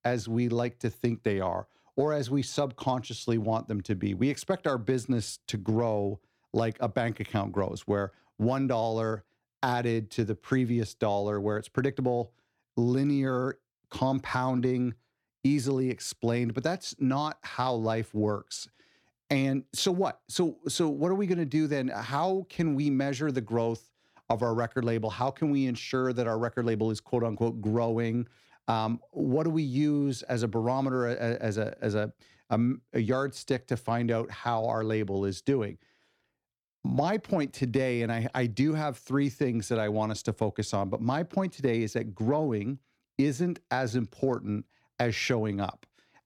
as we like to think they are or as we subconsciously want them to be. We expect our business to grow like a bank account grows where $1 added to the previous dollar where it's predictable linear compounding easily explained, but that's not how life works. And so what? So so what are we going to do then? How can we measure the growth of our record label, how can we ensure that our record label is "quote unquote" growing? Um, what do we use as a barometer, as a as a, a a yardstick to find out how our label is doing? My point today, and I I do have three things that I want us to focus on, but my point today is that growing isn't as important as showing up,